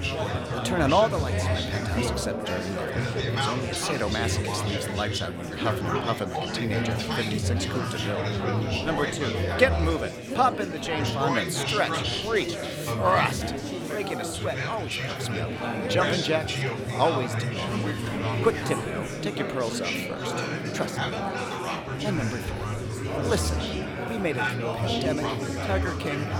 I turn on all the lights in my penthouse except during lovemaking because only a sadomasochist leaves the lights on when you're huffing and puffing like a teenager in a 56 Coupe de Ville. Oh. Number two, get moving. Pop in the Jane Fonda and stretch, reach, and thrust. Breaking a sweat always perks me up, and jumping jacks always do that. Quick tip though, take your pearls off first. Trust me on that one. And number three, listen, we made it through a pandemic, Tiger King,